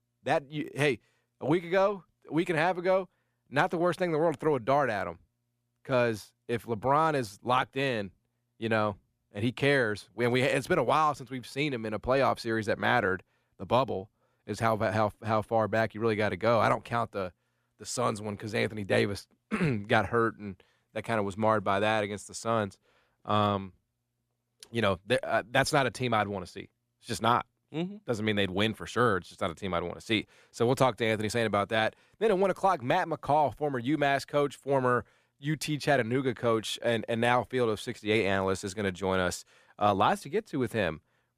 that, you, hey, a week ago, a week and a half ago, not the worst thing in the world to throw a dart at him Because if LeBron is locked in, you know, and he cares, and we, it's been a while since we've seen him in a playoff series that mattered, the bubble, is how, how, how far back you really got to go. I don't count the... The Suns one because Anthony Davis got hurt and that kind of was marred by that against the Suns. Um, you know uh, that's not a team I'd want to see. It's just not. Mm-hmm. Doesn't mean they'd win for sure. It's just not a team I'd want to see. So we'll talk to Anthony saying about that. Then at one o'clock, Matt McCall, former UMass coach, former UT Chattanooga coach, and, and now Field of 68 analyst, is going to join us. Uh, lots to get to with him,